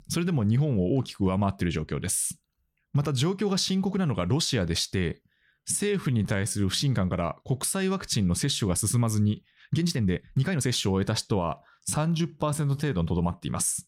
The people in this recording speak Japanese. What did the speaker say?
それでも日本を大きく上回っている状況です。また状況が深刻なのがロシアでして、政府に対する不信感から国際ワクチンの接種が進まずに、現時点で2回の接種を終えた人は30%程度にとどまっています